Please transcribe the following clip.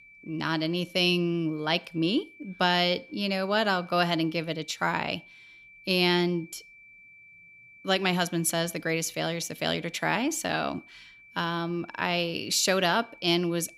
not anything like me, but you know what? I'll go ahead and give it a try. And like my husband says, the greatest failure is the failure to try. So um, I showed up and was